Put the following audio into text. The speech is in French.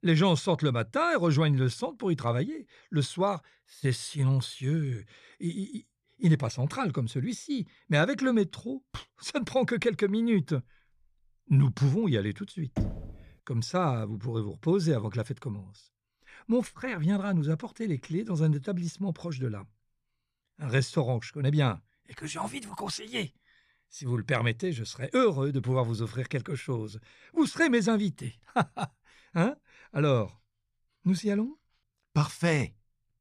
Les gens sortent le matin et rejoignent le centre pour y travailler. Le soir, c'est silencieux. Il, il, il n'est pas central comme celui-ci, mais avec le métro, ça ne prend que quelques minutes. Nous pouvons y aller tout de suite. Comme ça, vous pourrez vous reposer avant que la fête commence. Mon frère viendra nous apporter les clés dans un établissement proche de là. Un restaurant que je connais bien et que j'ai envie de vous conseiller. Si vous le permettez, je serai heureux de pouvoir vous offrir quelque chose. Vous serez mes invités Hein Alors, nous y allons Parfait.